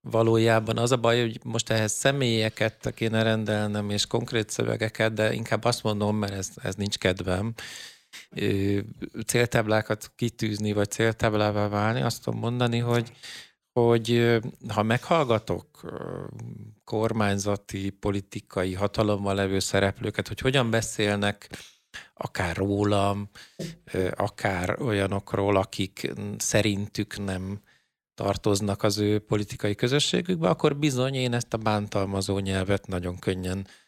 valójában az a baj, hogy most ehhez személyeket kéne rendelnem, és konkrét szövegeket, de inkább azt mondom, mert ez, ez nincs kedvem, céltáblákat kitűzni, vagy céltáblává válni, azt tudom mondani, hogy hogy ha meghallgatok kormányzati, politikai, hatalommal levő szereplőket, hogy hogyan beszélnek Akár rólam, akár olyanokról, akik szerintük nem tartoznak az ő politikai közösségükbe, akkor bizony én ezt a bántalmazó nyelvet nagyon könnyen